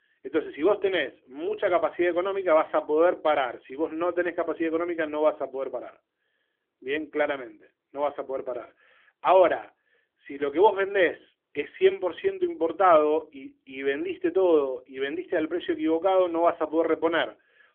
Entonces, si vos tenés mucha capacidad económica, vas a poder parar. Si vos no tenés capacidad económica, no vas a poder parar. Bien, claramente. No vas a poder parar. Ahora, si lo que vos vendés... Es 100% importado y, y vendiste todo y vendiste al precio equivocado, no vas a poder reponer.